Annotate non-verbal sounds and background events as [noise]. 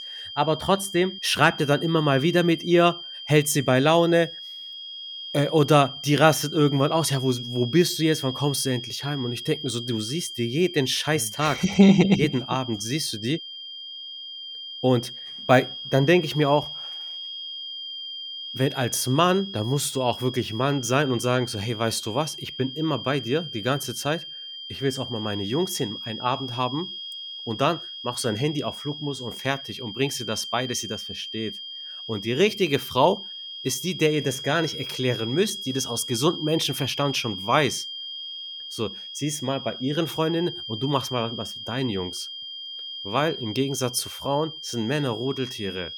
Aber trotzdem schreibt er dann immer mal wieder mit ihr, hält sie bei Laune. Oder die rastet irgendwann aus. Ja, wo, wo bist du jetzt? Wann kommst du endlich heim? Und ich denke mir so, du siehst dir jeden scheiß Tag, [laughs] jeden Abend siehst du die. Und bei, dann denke ich mir auch, wenn als Mann, da musst du auch wirklich Mann sein und sagen so, hey, weißt du was? Ich bin immer bei dir die ganze Zeit. Ich will jetzt auch mal meine Jungschen einen Abend haben. Und dann machst du dein Handy auf Flugmus und fertig und bringst sie das bei, dass sie das versteht. Und die richtige Frau ist die, der ihr das gar nicht erklären müsst, die das aus gesundem Menschenverstand schon weiß. So, sie ist mal bei ihren Freundinnen und du machst mal was mit deinen Jungs. Weil im Gegensatz zu Frauen sind Männer Rudeltiere.